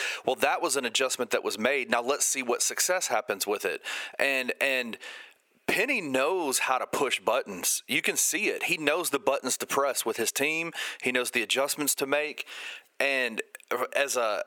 well that was an adjustment that was made now let's see what success happens with it and and penny knows how to push buttons you can see it he knows the buttons to press with his team he knows the adjustments to make and as a